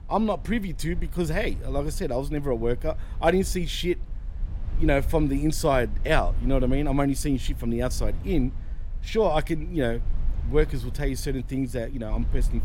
I'm not privy to, because, hey, like I said, I was never a worker, I didn't see shit. You know, from the inside out, you know what I mean? I'm only seeing shit from the outside in. Sure, I can, you know, workers will tell you certain things that, you know, I'm personally